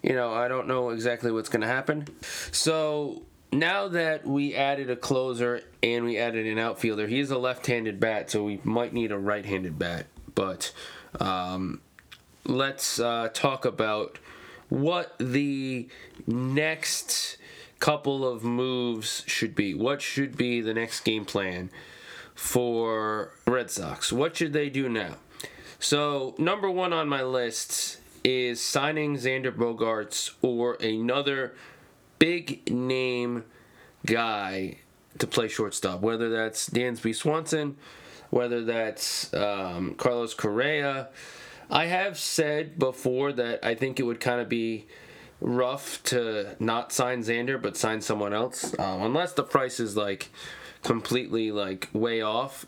uh you know, I don't know exactly what's going to happen. So, now that we added a closer and we added an outfielder, he is a left-handed bat, so we might need a right-handed bat, but um let's uh talk about what the next Couple of moves should be. What should be the next game plan for Red Sox? What should they do now? So, number one on my list is signing Xander Bogarts or another big name guy to play shortstop, whether that's Dansby Swanson, whether that's um, Carlos Correa. I have said before that I think it would kind of be rough to not sign xander but sign someone else uh, unless the price is like completely like way off